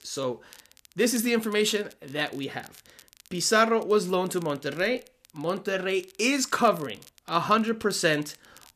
So this is the information that we have. Pizarro was loaned to Monterrey. Monterrey is covering